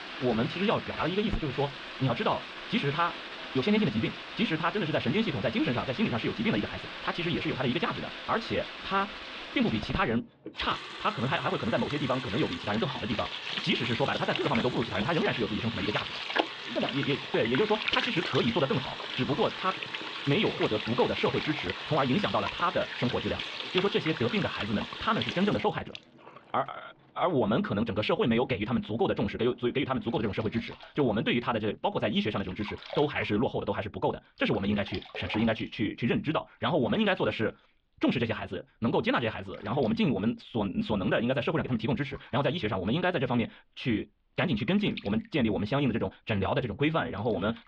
我们其实要表达的一个意思就是说，你要知道，即使是他有先天性的疾病，即使他真的是在神经系统、在精神上、在心理上是有疾病的一个孩子，他其实也是有他的一个价值的，而且他并不比其他人差，他可能还还会可能在某些地方可能有比其他人更好的地方，即使是说白了他在各个方面都不如其他人，他仍然是有自己生存的一个价值的。是的也，也也对，也就是说，他其实可以做得更好，只不过他没有获得足够的社会支持，从而影响到了他的生活质量。就是说，这些得病的孩子们，他们是真正的受害者，而而而我们可能整个社会没有给予他们足够的重视，给予足给予他们足够的这种社会支持。就我们对于他的这包括在医学上的这种支持，都还是落后的，都还是不够的。这是我们应该去审视，应该去去去认知到。然后，我们应该做的是重视这些孩子，能够接纳这些孩子。然后，我们尽我们所所能的，应该在社会上给他们提供支持。然后，在医学上，我们应该在这方面去赶紧去跟进，我们建立我们相应的这种诊疗的这种规范。然后，我们